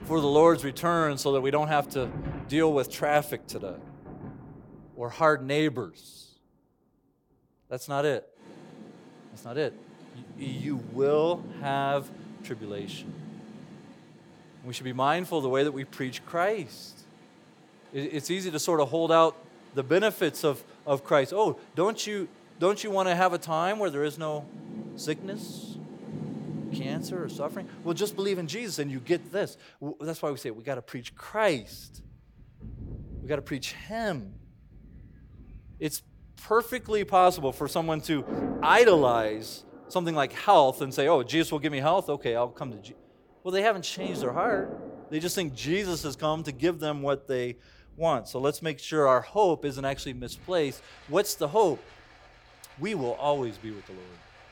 for the Lord's return so that we don't have to deal with traffic today or hard neighbors. That's not it. That's not it. You will have tribulation. We should be mindful of the way that we preach Christ. It's easy to sort of hold out the benefits of of Christ. Oh, don't you don't you want to have a time where there is no sickness or cancer or suffering? Well, just believe in Jesus and you get this. That's why we say we got to preach Christ. We got to preach Him. It's perfectly possible for someone to idolize something like health and say, "Oh, Jesus will give me health." Okay, I'll come to. Jesus. Well, they haven't changed their heart. They just think Jesus has come to give them what they. Want. So let's make sure our hope isn't actually misplaced. What's the hope? We will always be with the Lord.